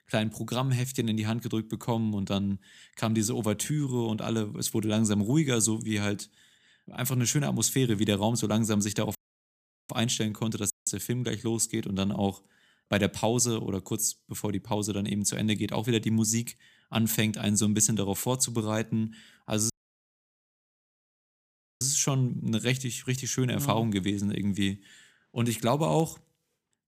kleinen Programmheftchen in die Hand gedrückt bekommen und dann kam diese Ouvertüre und alle, es wurde langsam ruhiger, so wie halt einfach eine schöne Atmosphäre, wie der Raum so langsam sich darauf einstellen konnte, dass der Film gleich losgeht und dann auch bei der Pause oder kurz bevor die Pause dann eben zu Ende geht, auch wieder die Musik. Anfängt einen so ein bisschen darauf vorzubereiten. Also, es ist schon eine richtig, richtig schöne Erfahrung ja. gewesen, irgendwie. Und ich glaube auch,